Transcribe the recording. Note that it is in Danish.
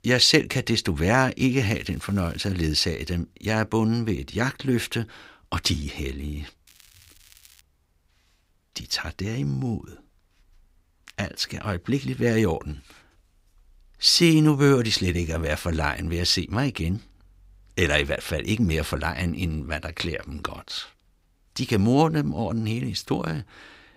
Jeg selv kan desto værre ikke have den fornøjelse at ledsage dem. Jeg er bunden ved et jagtløfte, og de er hellige. De tager derimod. Alt skal øjeblikkeligt være i orden, Se, nu behøver de slet ikke at være for lejen ved at se mig igen. Eller i hvert fald ikke mere for lejen, end hvad der klæder dem godt. De kan morde dem over den hele historie,